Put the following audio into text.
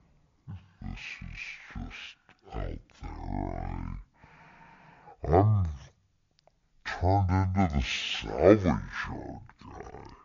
this is just out there. I I'm turned into the salvage yard guy.